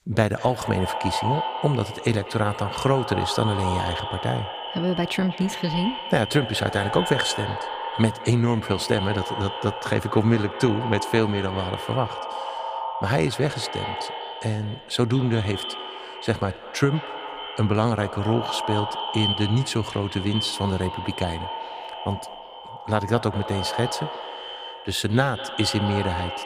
bij de algemene verkiezingen, omdat het electoraat dan groter is dan alleen je eigen partij. Hebben we bij Trump niet gezien? Nou ja, Trump is uiteindelijk ook weggestemd met enorm veel stemmen. Dat, dat, dat geef ik onmiddellijk toe, met veel meer dan we hadden verwacht. Maar hij is weggestemd. En zodoende heeft zeg maar, Trump een belangrijke rol gespeeld in de niet zo grote winst van de Republikeinen. Want laat ik dat ook meteen schetsen. De Senaat is in meerderheid